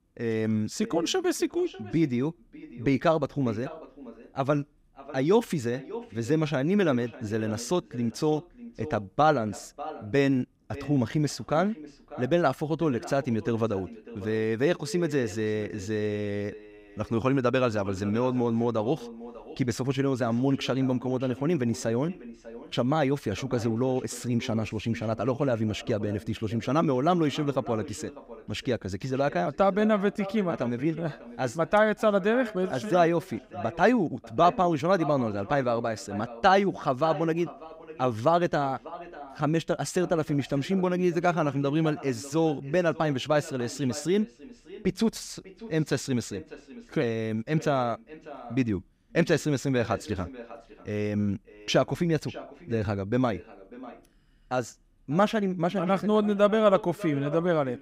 סיכון שווה סיכוי. בדיוק, בעיקר בתחום הזה. אבל היופי זה, וזה מה שאני מלמד, זה לנסות למצוא... את הבלנס בין התחום הכי מסוכן לבין להפוך אותו לקצת עם יותר ודאות. ואיך עושים את זה, זה... אנחנו יכולים לדבר על זה, אבל זה מאוד מאוד מאוד ארוך, כי בסופו של יום זה המון קשרים במקומות הנכונים וניסיון. עכשיו, מה היופי? השוק הזה הוא לא 20 שנה, 30 שנה, אתה לא יכול להביא משקיע ב-NFT 30 שנה, מעולם לא יושב לך פה על הכיסא משקיע כזה, כי זה לא היה קיים. אתה בין הוותיקים. אתה מבין? מתי יצא לדרך? אז זה היופי. מתי הוא הוטבע פעם ראשונה? דיברנו על זה, 2014. מתי הוא חווה, בוא נגיד... עבר את ה-10,000 משתמשים, בוא נגיד את זה ככה, אנחנו מדברים על אזור בין 2017 ל-2020, פיצוץ אמצע 2020. כן. Okay. אמצע, בדיוק, אמצע 2021, סליחה. אמ�... כשהקופים יצאו, דרך אגב, במאי. אז מה שאני, מה שאנחנו מצא... עוד נדבר על הקופים, נדבר